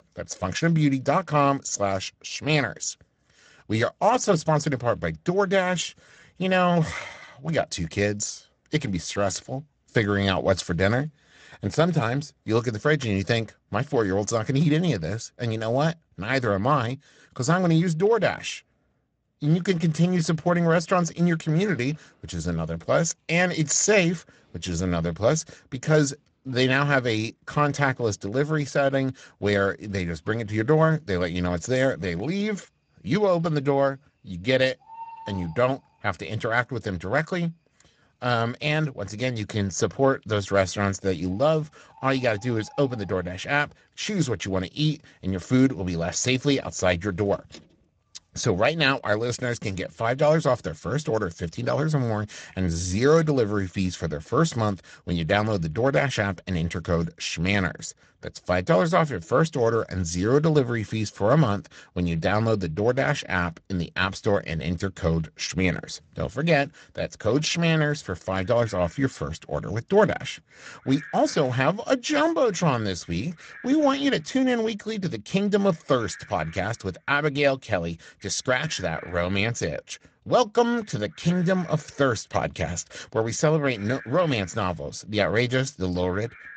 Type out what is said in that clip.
that's functionofbeauty.com slash schmanners we are also sponsored in part by doordash you know we got two kids it can be stressful figuring out what's for dinner and sometimes you look at the fridge and you think, my 4-year-old's not going to eat any of this. And you know what? Neither am I, cuz I'm going to use DoorDash. And you can continue supporting restaurants in your community, which is another plus, and it's safe, which is another plus, because they now have a contactless delivery setting where they just bring it to your door, they let, you know, it's there, they leave. You open the door, you get it, and you don't have to interact with them directly. Um, and once again, you can support those restaurants that you love. All you got to do is open the DoorDash app, choose what you want to eat, and your food will be left safely outside your door. So, right now, our listeners can get $5 off their first order, $15 or more, and zero delivery fees for their first month when you download the DoorDash app and enter code Schmanners. That's $5 off your first order and zero delivery fees for a month when you download the DoorDash app in the App Store and enter code Schmanners. Don't forget, that's code Schmanners for $5 off your first order with DoorDash. We also have a Jumbotron this week. We want you to tune in weekly to the Kingdom of Thirst podcast with Abigail Kelly to scratch that romance itch. Welcome to the Kingdom of Thirst podcast, where we celebrate no- romance novels—the outrageous, the lurid,